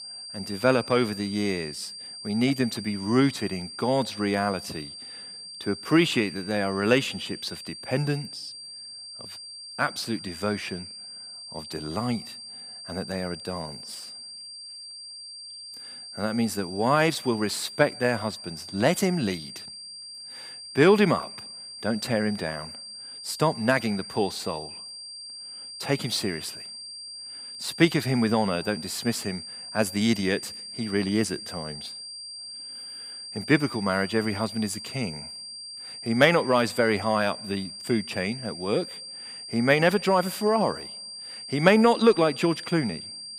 and develop over the years, we need them to be rooted in God's reality, to appreciate that they are relationships of dependence, of absolute devotion, of delight, and that they are a dance. And that means that wives will respect their husbands, let him lead. Build him up. Don't tear him down. Stop nagging the poor soul. Take him seriously. Speak of him with honor. Don't dismiss him as the idiot he really is at times. In biblical marriage, every husband is a king. He may not rise very high up the food chain at work, he may never drive a Ferrari. He may not look like George Clooney.